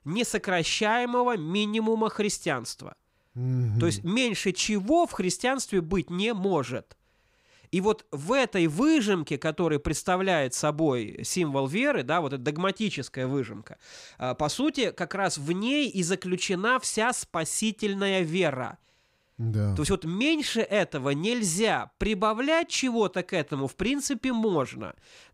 несокращаемого минимума христианства. Mm-hmm. То есть меньше чего в христианстве быть не может. И вот в этой выжимке, которая представляет собой символ веры, да, вот это догматическая выжимка, по сути, как раз в ней и заключена вся спасительная вера. Да. То есть, вот меньше этого нельзя. Прибавлять чего-то к этому, в принципе, можно.